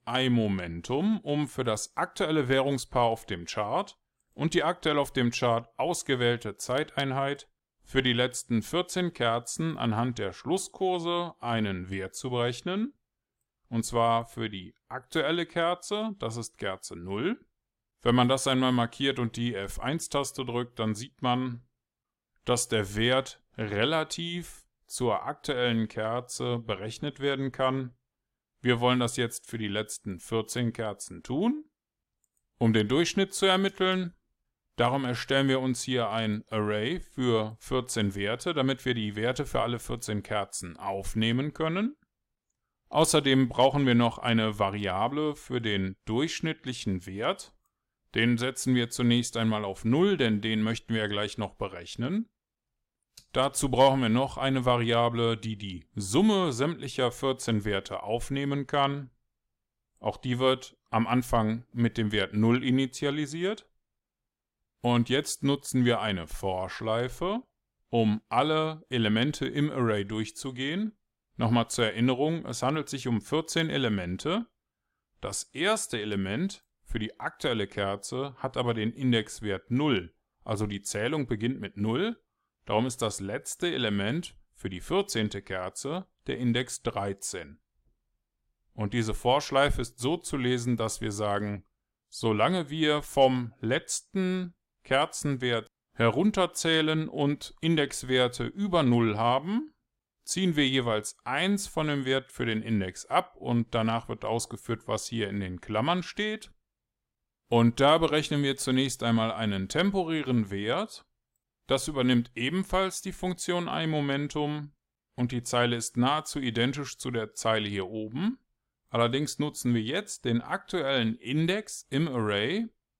iMomentum, um für das aktuelle Währungspaar auf dem Chart und die aktuell auf dem Chart ausgewählte Zeiteinheit für die letzten 14 Kerzen anhand der Schlusskurse einen Wert zu berechnen. Und zwar für die aktuelle Kerze, das ist Kerze 0. Wenn man das einmal markiert und die F1-Taste drückt, dann sieht man, dass der Wert relativ zur aktuellen Kerze berechnet werden kann. Wir wollen das jetzt für die letzten 14 Kerzen tun, um den Durchschnitt zu ermitteln. Darum erstellen wir uns hier ein Array für 14 Werte, damit wir die Werte für alle 14 Kerzen aufnehmen können. Außerdem brauchen wir noch eine Variable für den durchschnittlichen Wert. Den setzen wir zunächst einmal auf 0, denn den möchten wir gleich noch berechnen. Dazu brauchen wir noch eine Variable, die die Summe sämtlicher 14 Werte aufnehmen kann. Auch die wird am Anfang mit dem Wert 0 initialisiert. Und jetzt nutzen wir eine Vorschleife, um alle Elemente im Array durchzugehen. Nochmal zur Erinnerung, es handelt sich um 14 Elemente. Das erste Element. Für die aktuelle Kerze hat aber den Indexwert 0, also die Zählung beginnt mit 0, darum ist das letzte Element für die 14. Kerze der Index 13. Und diese Vorschleife ist so zu lesen, dass wir sagen, solange wir vom letzten Kerzenwert herunterzählen und Indexwerte über 0 haben, ziehen wir jeweils 1 von dem Wert für den Index ab und danach wird ausgeführt, was hier in den Klammern steht, und da berechnen wir zunächst einmal einen temporären Wert. Das übernimmt ebenfalls die Funktion ein Momentum und die Zeile ist nahezu identisch zu der Zeile hier oben. Allerdings nutzen wir jetzt den aktuellen Index im Array,